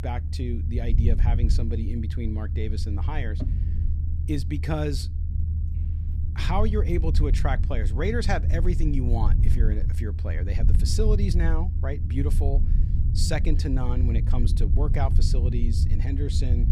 Back to the idea of having somebody in between Mark Davis and the hires is because how you're able to attract players. Raiders have everything you want if you're in, if you're a player. They have the facilities now, right? Beautiful, second to none when it comes to workout facilities in Henderson,